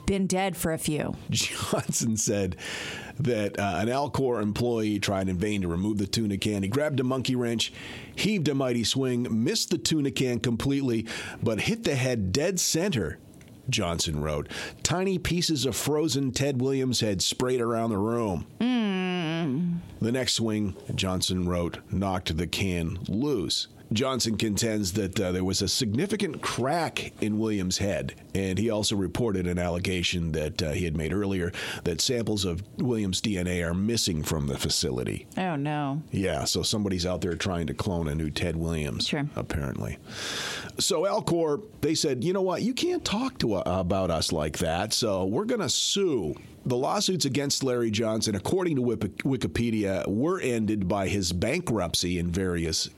been dead for a few. Johnson said that uh, an Alcor employee tried in vain to remove the tuna can. He grabbed a monkey wrench, heaved a mighty swing, missed the tuna can completely, but hit the head dead center. Johnson wrote, tiny pieces of frozen Ted Williams head sprayed around the room. Mmm. The next swing, Johnson wrote, knocked the can loose. Johnson contends that uh, there was a significant crack in Williams' head, and he also reported an allegation that uh, he had made earlier that samples of Williams' DNA are missing from the facility. Oh no. Yeah, so somebody's out there trying to clone a new Ted Williams, sure. apparently. So Alcor, they said, "You know what? You can't talk to a- about us like that, so we're going to sue." the lawsuits against larry johnson according to wikipedia were ended by his bankruptcy in various